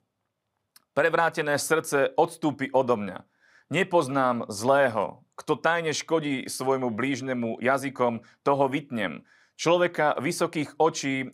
Prevrátené srdce odstúpi odo mňa. Nepoznám zlého. Kto tajne škodí svojmu blížnemu jazykom, toho vytnem. Človeka vysokých očí